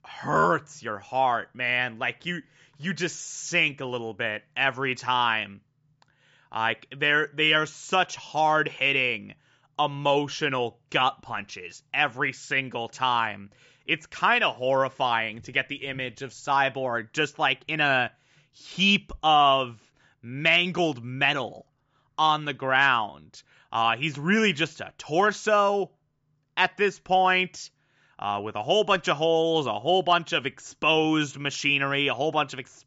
hurts your heart man like you you just sink a little bit every time like uh, they they are such hard hitting emotional gut punches every single time it's kind of horrifying to get the image of cyborg just like in a heap of mangled metal on the ground uh he's really just a torso at this point uh, with a whole bunch of holes, a whole bunch of exposed machinery, a whole bunch of